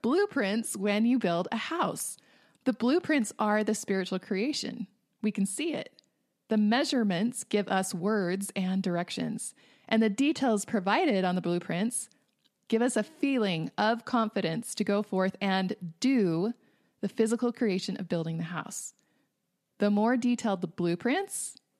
blueprints when you build a house. The blueprints are the spiritual creation. We can see it. The measurements give us words and directions. And the details provided on the blueprints give us a feeling of confidence to go forth and do the physical creation of building the house. The more detailed the blueprints,